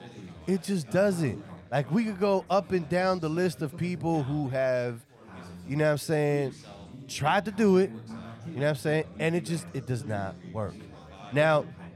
It just doesn't. Like we could go up and down the list of people who have, you know what I'm saying, tried to do it, you know what I'm saying? And it just, it does not work. Now,